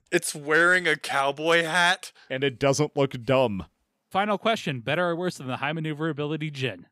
It's wearing a cowboy hat, and it doesn't look dumb. Final question: Better or worse than the high maneuverability Jin?